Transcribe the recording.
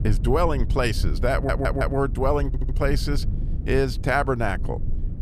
is dwelling places. That word dwelling places is tabernacle